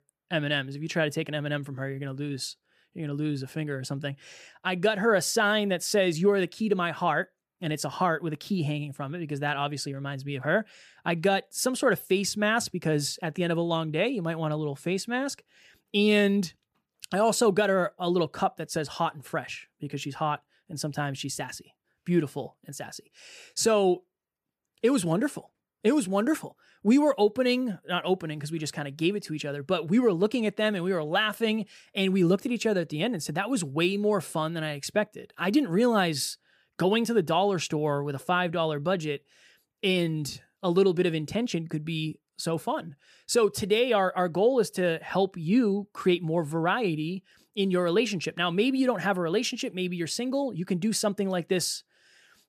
M&Ms. If you try to take an M&M from her, you're going to lose you're going to lose a finger or something. I got her a sign that says you're the key to my heart. And it's a heart with a key hanging from it because that obviously reminds me of her. I got some sort of face mask because at the end of a long day, you might want a little face mask. And I also got her a little cup that says hot and fresh because she's hot and sometimes she's sassy, beautiful and sassy. So it was wonderful. It was wonderful. We were opening, not opening because we just kind of gave it to each other, but we were looking at them and we were laughing and we looked at each other at the end and said, That was way more fun than I expected. I didn't realize. Going to the dollar store with a $5 budget and a little bit of intention could be so fun. So, today, our, our goal is to help you create more variety in your relationship. Now, maybe you don't have a relationship. Maybe you're single. You can do something like this